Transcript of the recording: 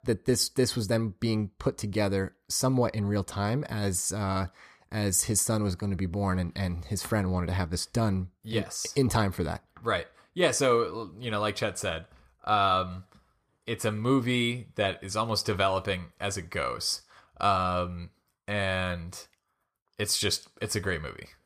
that this this was then being put together somewhat in real time as uh, as his son was going to be born and, and his friend wanted to have this done yes in, in time for that. Right. Yeah so you know like Chet said, um it's a movie that is almost developing as it goes. Um and it's just it's a great